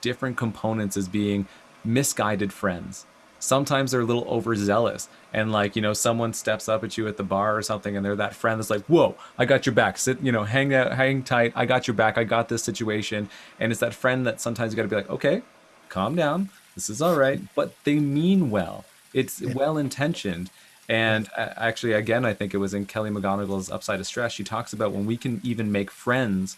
different components as being misguided friends. Sometimes they're a little overzealous, and like you know, someone steps up at you at the bar or something, and they're that friend that's like, "Whoa, I got your back." Sit, you know, hang out, hang tight. I got your back. I got this situation, and it's that friend that sometimes you got to be like, "Okay, calm down. This is all right," but they mean well. It's well intentioned, and actually, again, I think it was in Kelly McGonigal's Upside of Stress she talks about when we can even make friends